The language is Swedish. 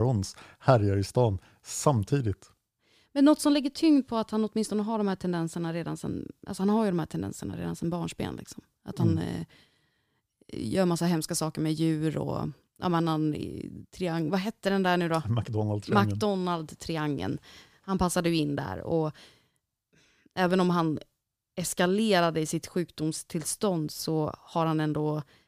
här härjar i stan samtidigt. Men något som lägger tyngd på att han åtminstone har de här tendenserna redan sen... Alltså han har ju de här tendenserna redan sen barnsben. Liksom. Att han mm. gör en massa hemska saker med djur och... Ja, man han vad hette den där nu då? McDonald-triangeln. Han passade ju in där och även om han eskalerade i sitt sjukdomstillstånd så har han ändå